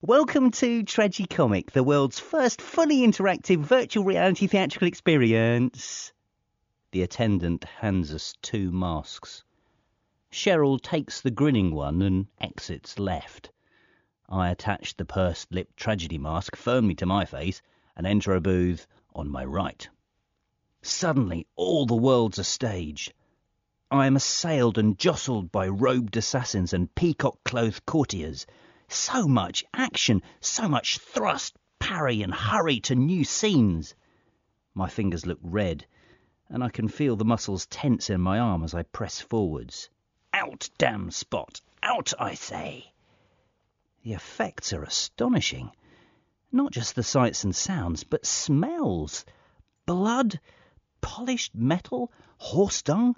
Welcome to Tragicomic, the world's first fully interactive virtual reality theatrical experience. The attendant hands us two masks. Cheryl takes the grinning one and exits left. I attach the pursed lip tragedy mask firmly to my face and enter a booth on my right. Suddenly, all the world's a stage. I am assailed and jostled by robed assassins and peacock-clothed courtiers. So much action, so much thrust, parry and hurry to new scenes. My fingers look red, and I can feel the muscles tense in my arm as I press forwards. Out, damn spot, out, I say. The effects are astonishing, not just the sights and sounds, but smells. Blood, polished metal, horse dung,